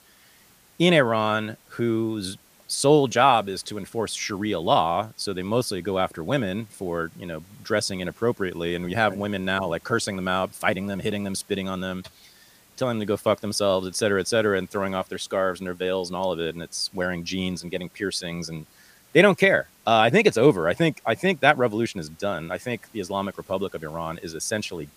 in iran whose sole job is to enforce sharia law so they mostly go after women for you know dressing inappropriately and we have women now like cursing them out fighting them hitting them spitting on them telling them to go fuck themselves etc cetera, etc cetera, and throwing off their scarves and their veils and all of it and it's wearing jeans and getting piercings and they don't care. Uh, I think it's over. I think I think that revolution is done. I think the Islamic Republic of Iran is essentially